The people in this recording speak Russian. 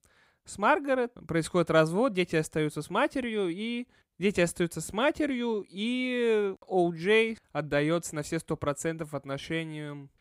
с Маргарет. Происходит развод, дети остаются с матерью, и дети остаются с матерью, и джей отдается на все 100% отношениям